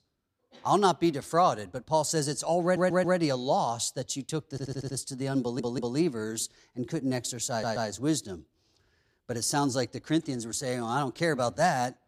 I'll not be defrauded, but Paul says it's already a loss that you took this to the unbelievers and couldn't exercise wisdom. But it sounds like the Corinthians were saying, well, I don't care about that.